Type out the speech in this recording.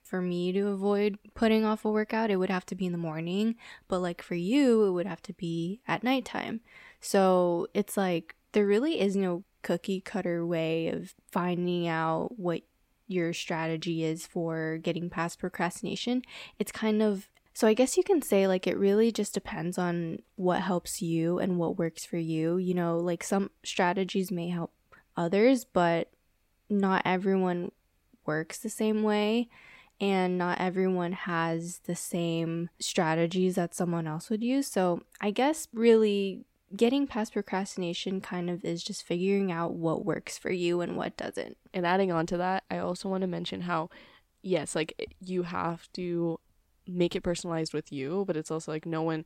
for me to avoid putting off a workout, it would have to be in the morning. But like for you, it would have to be at nighttime. So it's like there really is no cookie cutter way of finding out what your strategy is for getting past procrastination. It's kind of so I guess you can say like it really just depends on what helps you and what works for you. You know, like some strategies may help others, but not everyone works the same way and not everyone has the same strategies that someone else would use. So, I guess really getting past procrastination kind of is just figuring out what works for you and what doesn't. And adding on to that, I also want to mention how yes, like you have to make it personalized with you, but it's also like no one,